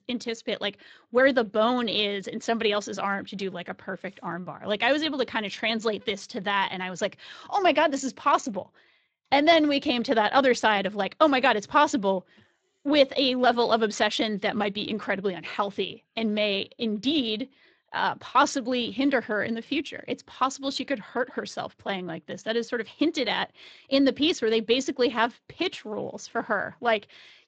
anticipate like where the bone is in somebody else's arm to do like a perfect armbar. Like I was able to kind of translate this to that, and I was like, oh my god, this is possible. And then we came to that other side of like, oh my god, it's possible with a level of obsession that might be incredibly unhealthy, and may indeed. Uh, possibly hinder her in the future. It's possible she could hurt herself playing like this. That is sort of hinted at in the piece where they basically have pitch rules for her. Like